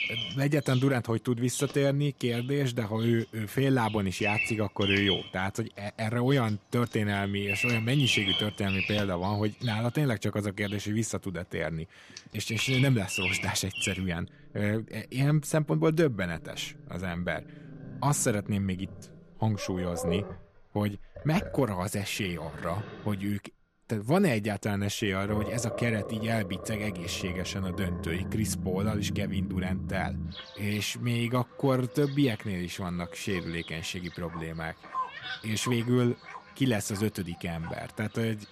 Legyen Duránt, hogy tud visszatérni, kérdés, de ha ő, ő fél lábon is játszik, akkor ő jó. Tehát, hogy erre olyan történelmi és olyan mennyiségű történelmi példa van, hogy nála tényleg csak az a kérdés, hogy vissza tud térni. És, és nem lesz rosdás egyszerűen. Ilyen szempontból döbbenetes az ember. Azt szeretném még itt hangsúlyozni, hogy mekkora az esély arra, hogy ők tehát van-e egyáltalán esély arra, hogy ez a keret így elbiceg egészségesen a döntői Chris paul és Kevin durant -tel? És még akkor többieknél is vannak sérülékenységi problémák. És végül ki lesz az ötödik ember? Tehát, hogy,